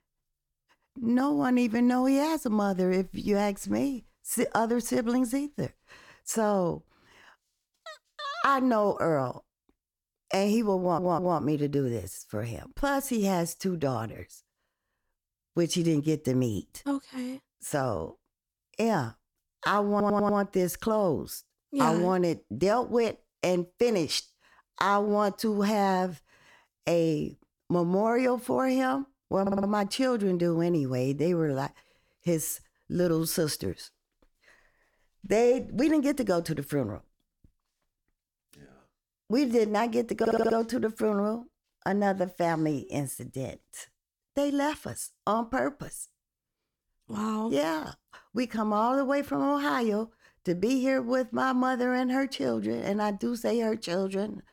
No one even know he has a mother if you ask me. S- other siblings either. So i know earl and he will want me to do this for him plus he has two daughters which he didn't get to meet okay so yeah i want this closed yeah. i want it dealt with and finished i want to have a memorial for him well my children do anyway they were like his little sisters they we didn't get to go to the funeral we did not get to go to the funeral. Another family incident. They left us on purpose. Wow. Yeah, we come all the way from Ohio to be here with my mother and her children, and I do say her children,